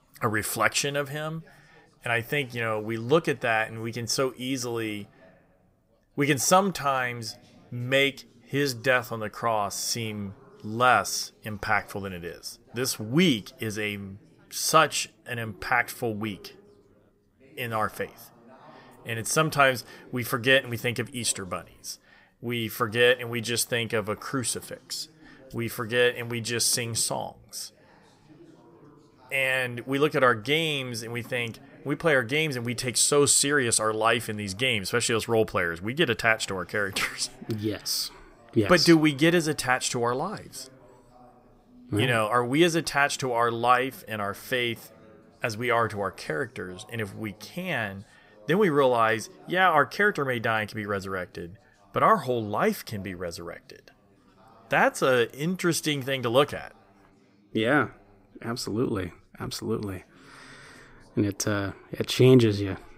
a reflection of him. And I think you know we look at that and we can so easily, we can sometimes make his death on the cross seem less impactful than it is. This week is a such an impactful week in our faith. And it's sometimes we forget and we think of Easter bunnies. We forget and we just think of a crucifix we forget and we just sing songs and we look at our games and we think we play our games and we take so serious our life in these games especially as role players we get attached to our characters yes. yes but do we get as attached to our lives yeah. you know are we as attached to our life and our faith as we are to our characters and if we can then we realize yeah our character may die and can be resurrected but our whole life can be resurrected that's an interesting thing to look at. Yeah, absolutely, absolutely, and it uh, it changes you.